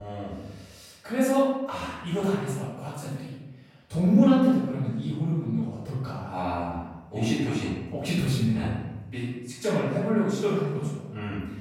그래서 아, 이거 다 해서 과학자들이 동물한테도 그러면 이 호르몬 농도가 어떨까? 아, 옥시토신. 옥시토신을 측정을 네. 해보려고 시도를 한 거죠. 음.